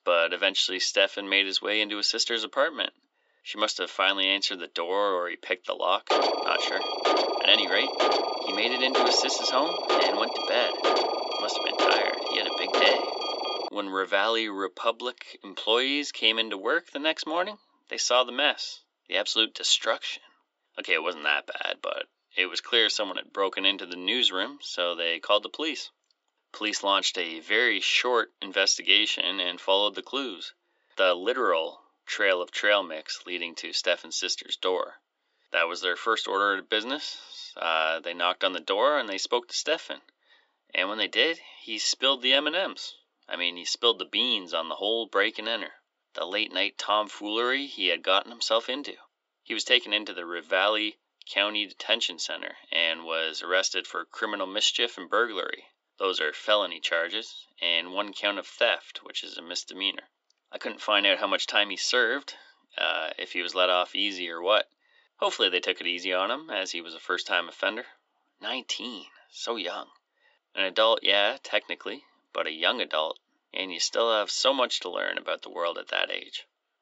but eventually stefan made his way into his sister's apartment. she must have finally answered the door or he picked the lock. not sure. at any rate, he made it into his sister's home and went to bed. Must have been tired. He had a big day. When Revali Republic employees came into work the next morning, they saw the mess, the absolute destruction. Okay, it wasn't that bad, but it was clear someone had broken into the newsroom, so they called the police. Police launched a very short investigation and followed the clues the literal trail of trail mix leading to Stefan's sister's door. That was their first order of business. Uh, they knocked on the door and they spoke to Stefan. And when they did, he spilled the M&Ms. I mean, he spilled the beans on the whole break and enter, the late night tomfoolery he had gotten himself into. He was taken into the Rivali County Detention Center and was arrested for criminal mischief and burglary. Those are felony charges, and one count of theft, which is a misdemeanor. I couldn't find out how much time he served, uh, if he was let off easy or what. Hopefully, they took it easy on him, as he was a first-time offender. Nineteen, so young. An adult, yeah, technically, but a young adult, and you still have so much to learn about the world at that age.